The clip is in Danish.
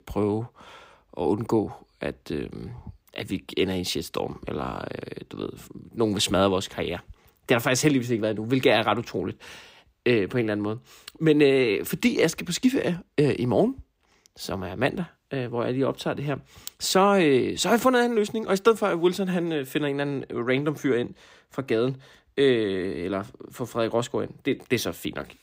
prøve at undgå, at, at vi ender i en shitstorm, eller at du ved, at nogen vil smadre vores karriere. Det har der faktisk heldigvis ikke været nu, hvilket er ret utroligt. på en eller anden måde. Men fordi jeg skal på skifære i morgen, som er mandag, hvor jeg lige optager det her, så, øh, så har jeg fundet en anden løsning. Og i stedet for, at Wilson han, finder en eller anden random fyr ind fra gaden, øh, eller fra Frederik Rosgaard ind, det, det er så fint nok,